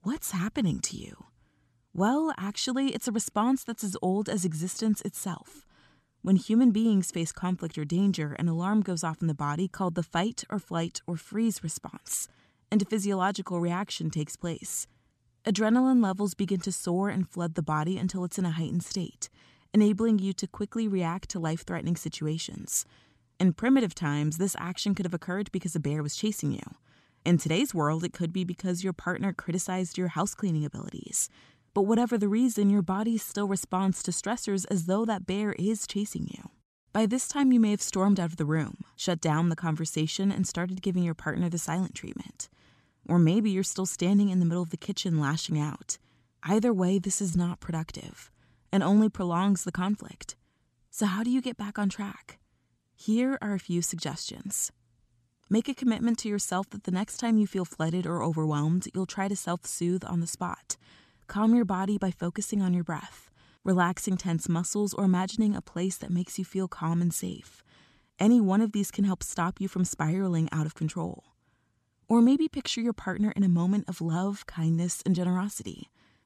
What's happening to you? Well, actually, it's a response that's as old as existence itself. When human beings face conflict or danger, an alarm goes off in the body called the fight or flight or freeze response, and a physiological reaction takes place. Adrenaline levels begin to soar and flood the body until it's in a heightened state, enabling you to quickly react to life threatening situations. In primitive times, this action could have occurred because a bear was chasing you. In today's world, it could be because your partner criticized your house cleaning abilities. But whatever the reason, your body still responds to stressors as though that bear is chasing you. By this time, you may have stormed out of the room, shut down the conversation, and started giving your partner the silent treatment. Or maybe you're still standing in the middle of the kitchen lashing out. Either way, this is not productive and only prolongs the conflict. So, how do you get back on track? Here are a few suggestions Make a commitment to yourself that the next time you feel flooded or overwhelmed, you'll try to self soothe on the spot. Calm your body by focusing on your breath, relaxing tense muscles, or imagining a place that makes you feel calm and safe. Any one of these can help stop you from spiraling out of control. Or maybe picture your partner in a moment of love, kindness, and generosity.